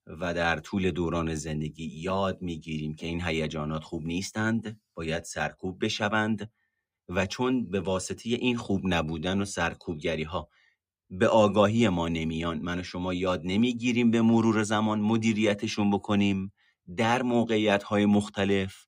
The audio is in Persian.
و در طول دوران زندگی یاد میگیریم که این هیجانات خوب نیستند باید سرکوب بشوند و چون به واسطه این خوب نبودن و سرکوبگری ها به آگاهی ما نمیان من و شما یاد نمیگیریم به مرور زمان مدیریتشون بکنیم در موقعیت های مختلف